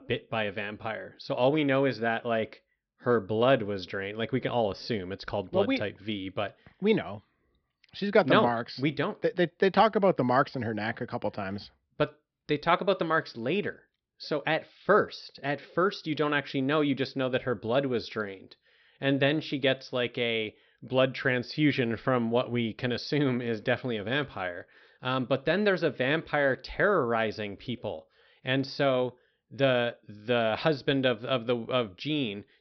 bit by a vampire so all we know is that like her blood was drained like we can all assume it's called blood well, we, type V but we know she's got the no, marks we don't they, they they talk about the marks in her neck a couple times but they talk about the marks later so at first at first you don't actually know you just know that her blood was drained and then she gets like a Blood transfusion from what we can assume is definitely a vampire. Um, but then there's a vampire terrorizing people. And so the the husband of of the of Jean